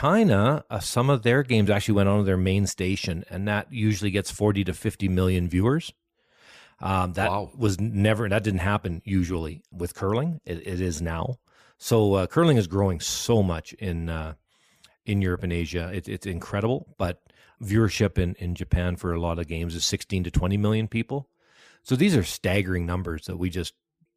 uh, some of their games actually went on to their main station and that usually gets 40 to 50 million viewers. Um, that wow. was never, that didn't happen usually with curling. It, it is now. So, uh, curling is growing so much in, uh, in Europe and Asia. It, it's incredible, but viewership in, in Japan for a lot of games is 16 to 20 million people. So these are staggering numbers that we just,